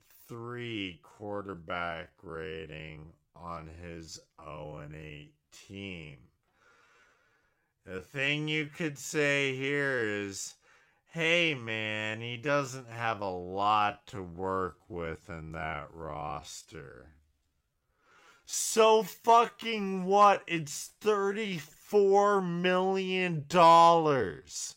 quarterback rating on his 0 8 team. The thing you could say here is hey, man, he doesn't have a lot to work with in that roster. So fucking what? It's thirty-four million dollars.